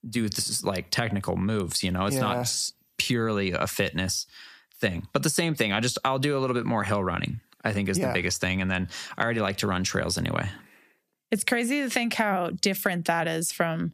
do this like technical moves. You know, it's not purely a fitness thing. But the same thing. I just, I'll do a little bit more hill running, I think is the biggest thing. And then I already like to run trails anyway. It's crazy to think how different that is from